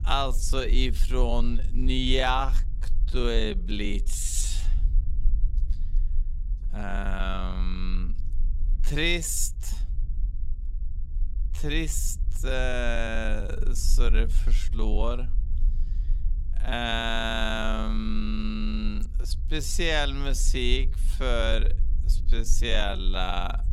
Uh, alltså ifrån Nyakt och eblitz uh, Trist. Trist uh, så det förslår. Uh, speciell musik för speciella